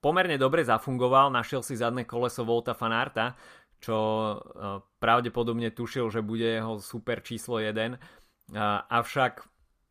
pomerne dobre zafungoval, našiel si zadné koleso Volta Fanarta, čo pravdepodobne tušil, že bude jeho super číslo 1, avšak